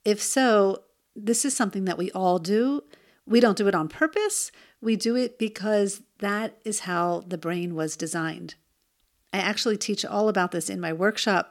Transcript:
If so, this is something that we all do. We don't do it on purpose, we do it because that is how the brain was designed. I actually teach all about this in my workshop,